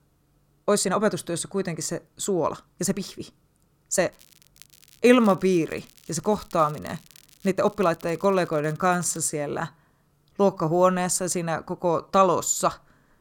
olisi siinä opetustyössä kuitenkin se suola ja se pihvi, se ilmapiiri ja se kohtaaminen niiden oppilaiden ja kollegoiden kanssa siellä luokkahuoneessa ja siinä koko talossa,